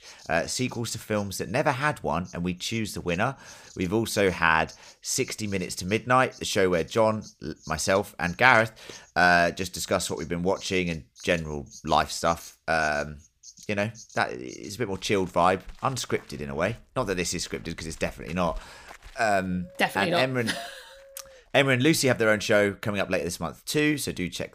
uh, sequels to films that never had one and we choose the winner. We've also had 60 Minutes to Midnight, the show where John, myself, and Gareth. Uh, just discuss what we've been watching and general life stuff. Um, you know, that, it's a bit more chilled vibe, unscripted in a way. Not that this is scripted because it's definitely not. Um, definitely and not. Emma and Emran, and Lucy have their own show coming up later this month, too. So do check